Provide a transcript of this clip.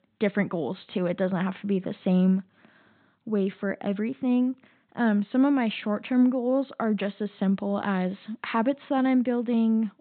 different goals too. It doesn't have to be the same. Way for everything. Um, some of my short-term goals are just as simple as habits that I'm building